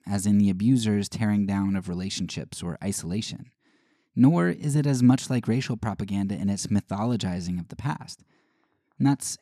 as in the abusers' tearing down of relationships or isolation. Nor is it as much like racial propaganda in its mythologizing of the past. And that's